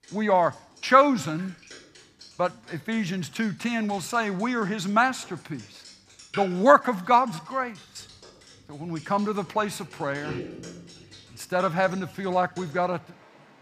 We are chosen, but Ephesians 2:10 will say we are his masterpiece the work of God's grace. So when we come to the place of prayer, instead of having to feel like we've got to